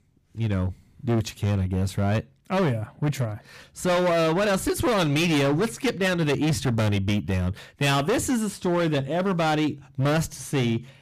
you know, do what you can. I guess, right? Oh yeah, we try. So uh, what else? Since we're on media, let's skip down to the Easter Bunny beatdown. Now this is a story that everybody must see.